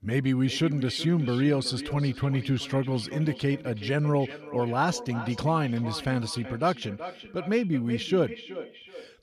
Maybe we shouldn't assume Barrios' 2022 struggles indicate a general or lasting decline in his fantasy production, but maybe we should.